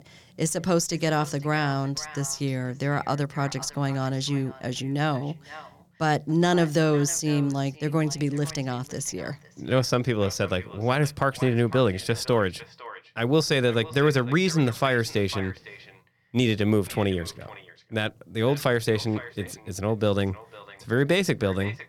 is supposed to get off the ground this year. There are other projects going on as you as you know but none of those seem like they're going to be lifting off this year. You know some people have said like why does parks need a new building? It's just storage. I will say that like there was a reason the fire station needed to move 20 years ago. That the old fire station it's, it's an old building. It's a very basic building